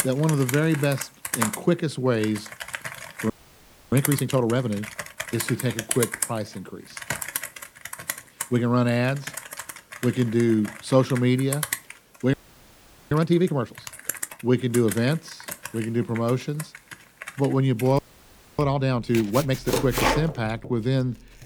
that one of the very best and quickest ways for increasing total revenue is to take a quick price increase. We can run ads, we can do social media, we can run TV commercials we can do events, we can do promotions, but when you boil it all down to what makes the quickest impact within